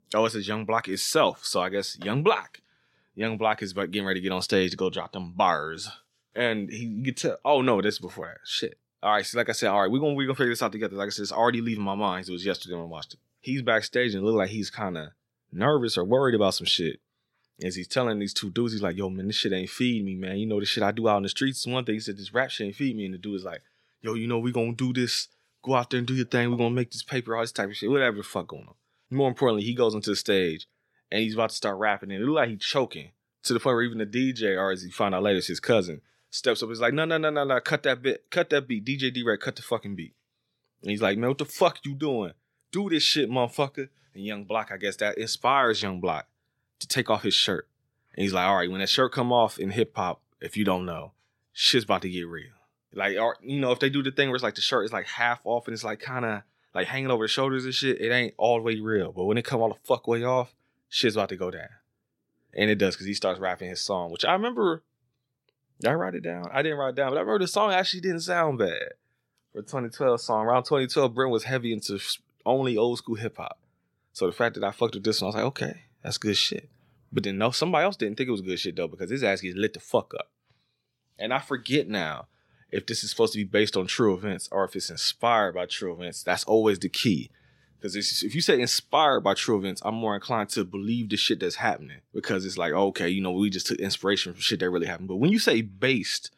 oh it's young block itself so i guess young block young block is about getting ready to get on stage to go drop them bars and you get to oh no this is before that shit all right, see, so like I said, all right, we're gonna, we gonna figure this out together. Like I said, it's already leaving my mind. It was yesterday when I watched it. He's backstage and it looks like he's kind of nervous or worried about some shit. As he's telling these two dudes, he's like, yo, man, this shit ain't feed me, man. You know, the shit I do out in the streets. One thing. he said, this rap shit ain't feed me. And the dude is like, yo, you know, we're gonna do this. Go out there and do your thing. We're gonna make this paper, all this type of shit. Whatever the fuck going on More importantly, he goes onto the stage and he's about to start rapping. And it look like he's choking to the point where even the DJ, or as he found out later, it's his cousin. Steps up, and he's like, no, no, no, no, no, cut that bit, cut that beat, DJ Dreck, cut the fucking beat. And he's like, man, what the fuck you doing? Do this shit, motherfucker. And Young Block, I guess that inspires Young Block to take off his shirt. And he's like, all right, when that shirt come off in hip hop, if you don't know, shit's about to get real. Like, or, you know, if they do the thing where it's like the shirt is like half off and it's like kind of like hanging over the shoulders and shit, it ain't all the way real. But when it come all the fuck way off, shit's about to go down. And it does because he starts rapping his song, which I remember. Did I write it down? I didn't write it down, but I wrote the song actually didn't sound bad for the 2012 song. Around 2012, Brent was heavy into only old school hip hop. So the fact that I fucked with this one, I was like, okay, that's good shit. But then, no, somebody else didn't think it was good shit, though, because this ass gets lit the fuck up. And I forget now if this is supposed to be based on true events or if it's inspired by true events. That's always the key. Because if you say inspired by true events, I'm more inclined to believe the shit that's happening because it's like, okay, you know, we just took inspiration from shit that really happened. But when you say based